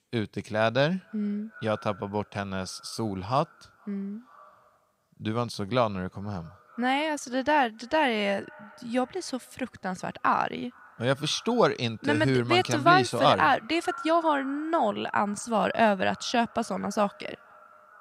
utekläder. Mm. Jag har tappat bort hennes solhatt. Mm. Du var inte så glad när du kom hem. Nej, alltså det där, det där är... Jag blir så fruktansvärt arg. Och jag förstår inte Nej, hur du, man kan bli så arg. Det är, det är för att jag har noll ansvar över att köpa sådana saker.